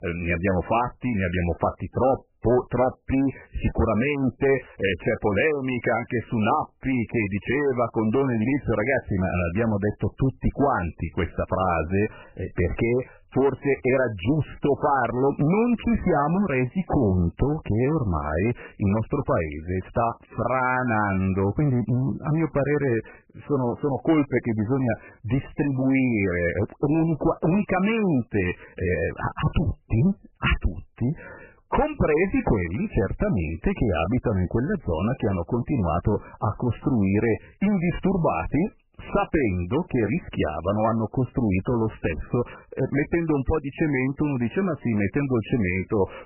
ne abbiamo fatti, ne abbiamo fatti troppo. Po- troppi, sicuramente eh, c'è polemica anche su Nappi che diceva con dono edilizio, ragazzi, ma abbiamo detto tutti quanti questa frase. Eh, perché forse era giusto farlo, non ci siamo resi conto che ormai il nostro paese sta franando. Quindi, a mio parere, sono, sono colpe che bisogna distribuire unico- unicamente eh, a-, a tutti, a tutti. Compresi quelli certamente che abitano in quella zona, che hanno continuato a costruire, indisturbati, sapendo che rischiavano, hanno costruito lo stesso. E mettendo un po' di cemento uno dice, ma sì, mettendo il cemento